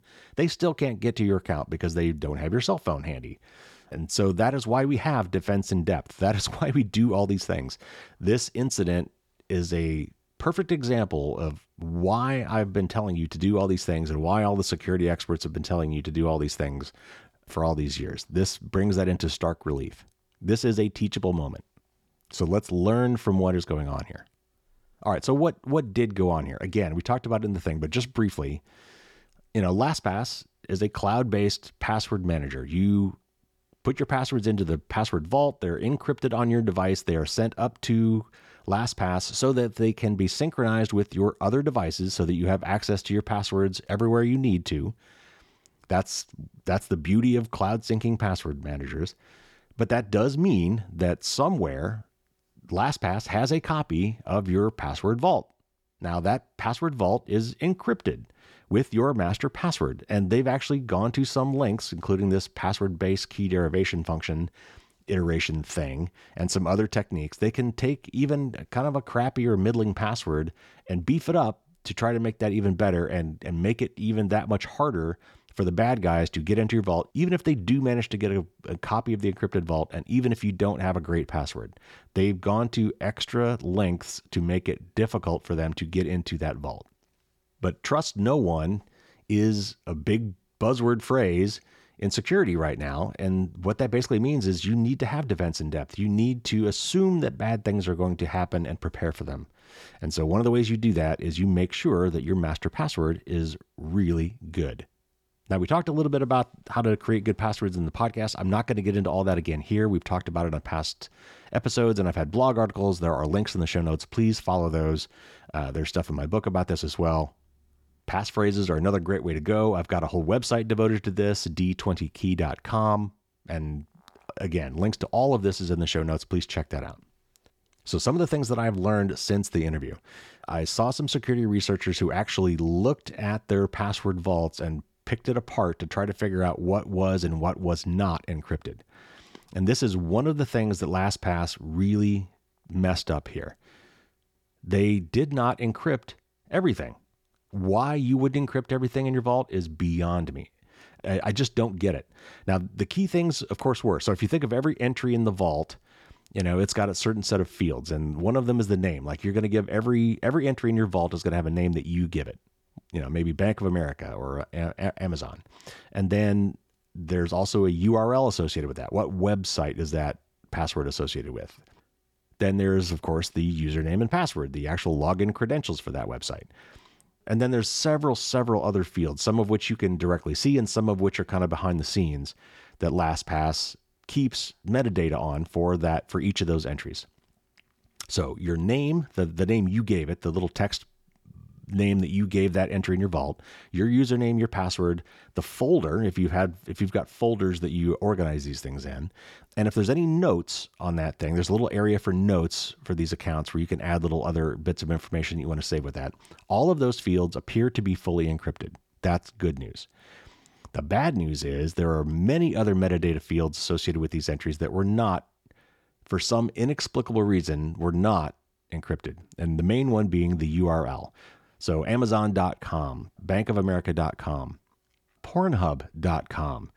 they still can't get to your account because they don't have your cell phone handy. And so that is why we have defense in depth. That is why we do all these things. This incident is a perfect example of why I've been telling you to do all these things and why all the security experts have been telling you to do all these things for all these years. This brings that into stark relief. This is a teachable moment. So let's learn from what is going on here. All right, so what what did go on here? Again, we talked about it in the thing, but just briefly. You know, LastPass is a cloud-based password manager. You put your passwords into the password vault. They're encrypted on your device. They are sent up to LastPass so that they can be synchronized with your other devices so that you have access to your passwords everywhere you need to. That's that's the beauty of cloud syncing password managers. But that does mean that somewhere LastPass has a copy of your password vault. Now, that password vault is encrypted with your master password. And they've actually gone to some links, including this password based key derivation function iteration thing and some other techniques. They can take even kind of a crappier middling password and beef it up to try to make that even better and, and make it even that much harder. For the bad guys to get into your vault, even if they do manage to get a, a copy of the encrypted vault, and even if you don't have a great password, they've gone to extra lengths to make it difficult for them to get into that vault. But trust no one is a big buzzword phrase in security right now. And what that basically means is you need to have defense in depth, you need to assume that bad things are going to happen and prepare for them. And so, one of the ways you do that is you make sure that your master password is really good. Now, we talked a little bit about how to create good passwords in the podcast. I'm not going to get into all that again here. We've talked about it on past episodes, and I've had blog articles. There are links in the show notes. Please follow those. Uh, there's stuff in my book about this as well. Passphrases are another great way to go. I've got a whole website devoted to this, d20key.com. And again, links to all of this is in the show notes. Please check that out. So some of the things that I've learned since the interview. I saw some security researchers who actually looked at their password vaults and Picked it apart to try to figure out what was and what was not encrypted. And this is one of the things that LastPass really messed up here. They did not encrypt everything. Why you wouldn't encrypt everything in your vault is beyond me. I just don't get it. Now, the key things, of course, were. So if you think of every entry in the vault, you know, it's got a certain set of fields. And one of them is the name. Like you're going to give every every entry in your vault is going to have a name that you give it. You know, maybe Bank of America or a- Amazon, and then there's also a URL associated with that. What website is that password associated with? Then there is, of course, the username and password, the actual login credentials for that website, and then there's several, several other fields, some of which you can directly see, and some of which are kind of behind the scenes that LastPass keeps metadata on for that for each of those entries. So your name, the the name you gave it, the little text name that you gave that entry in your vault, your username, your password, the folder if you've had if you've got folders that you organize these things in, and if there's any notes on that thing. There's a little area for notes for these accounts where you can add little other bits of information that you want to save with that. All of those fields appear to be fully encrypted. That's good news. The bad news is there are many other metadata fields associated with these entries that were not for some inexplicable reason were not encrypted, and the main one being the URL. So amazon.com, bankofamerica.com, pornhub.com,